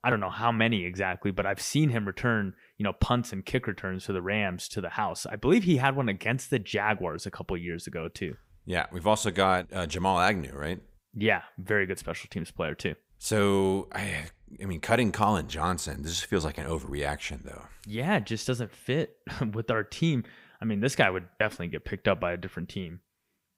I don't know how many exactly, but I've seen him return you know punts and kick returns for the Rams to the house. I believe he had one against the Jaguars a couple of years ago too. Yeah, we've also got uh, Jamal Agnew, right? Yeah, very good special teams player too. So I, I mean, cutting Colin Johnson. This feels like an overreaction, though. Yeah, it just doesn't fit with our team. I mean, this guy would definitely get picked up by a different team,